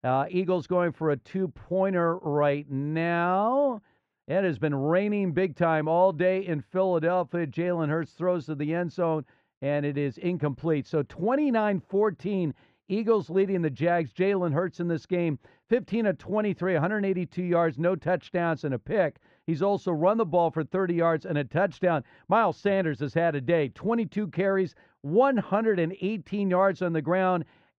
uh, Eagles going for a two pointer right now. It has been raining big time all day in Philadelphia. Jalen Hurts throws to the end zone, and it is incomplete. So 29 14, Eagles leading the Jags. Jalen Hurts in this game 15 of 23, 182 yards, no touchdowns, and a pick. He's also run the ball for 30 yards and a touchdown. Miles Sanders has had a day 22 carries, 118 yards on the ground,